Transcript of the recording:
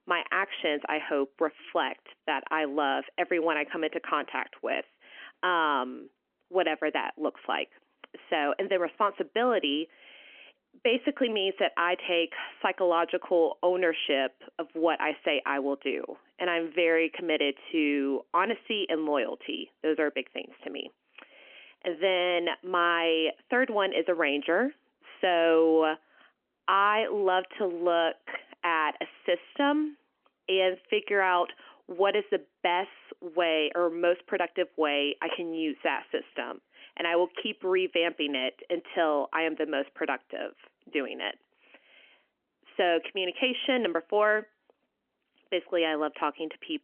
my actions, I hope, reflect that I love everyone I come into contact with, um, whatever that looks like. So, and then responsibility basically means that i take psychological ownership of what i say i will do and i'm very committed to honesty and loyalty those are big things to me and then my third one is a ranger so i love to look at a system and figure out what is the best way or most productive way I can use that system? And I will keep revamping it until I am the most productive doing it. So, communication number four basically, I love talking to